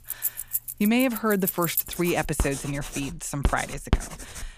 You may have heard the first three episodes in your feed some Fridays ago.